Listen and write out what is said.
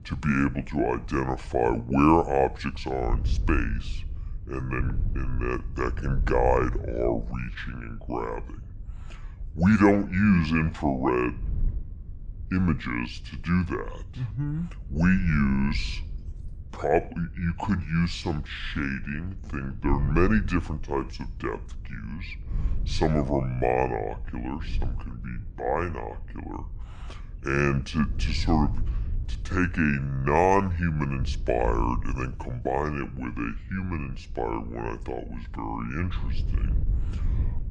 to be able to identify where objects are in space, and then in that that can guide our reaching and grabbing. We don't use infrared images to do that. Mm-hmm. We use Probably you could use some shading thing. There are many different types of depth cues. Some of them are monocular, some can be binocular. And to, to sort of to take a non-human inspired and then combine it with a human-inspired one I thought was very interesting.